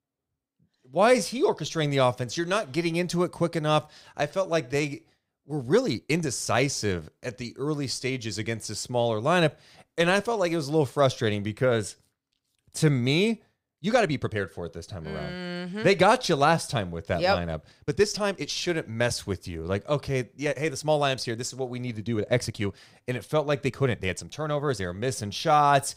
Why is he orchestrating the offense? You're not getting into it quick enough. I felt like they were really indecisive at the early stages against this smaller lineup. And I felt like it was a little frustrating because to me, you got to be prepared for it this time mm-hmm. around. They got you last time with that yep. lineup, but this time it shouldn't mess with you. Like, okay, yeah, hey, the small lineup's here. This is what we need to do to execute. And it felt like they couldn't. They had some turnovers, they were missing shots.